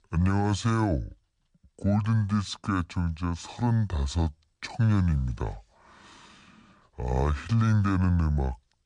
안녕하세요. 골든디스크의 청취 35 청년입니다. 아, 힐링되는